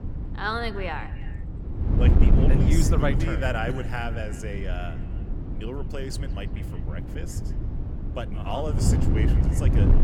I don't think we are. Like the only use the smoothie right term. that I would have as a uh, meal replacement might be for breakfast. But in uh-huh. all other situations, it's like a